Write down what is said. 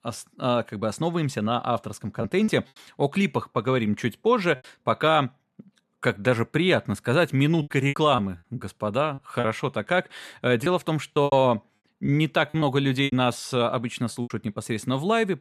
ось, э-э, как бы основываемся на авторском контенте. О клипах поговорим чуть позже, пока, как даже приятно сказать минутка рекламы, господа, хорошо, так как. Дело в том, что не так много людей нас обычно слушают непосредственно в лайве,